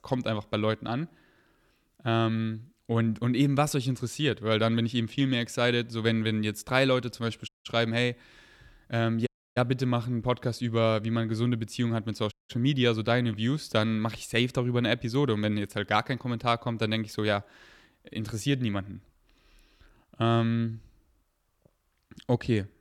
kommt einfach bei Leuten an. Ähm, und, und eben was euch interessiert, weil dann bin ich eben viel mehr excited. So wenn, wenn jetzt drei Leute zum Beispiel schreiben, hey, ähm, ja, bitte mach einen Podcast über wie man gesunde Beziehungen hat mit Social Media, so deine Views, dann mache ich safe darüber eine Episode und wenn jetzt halt gar kein Kommentar kommt, dann denke ich so, ja, interessiert niemanden. Ähm, okay.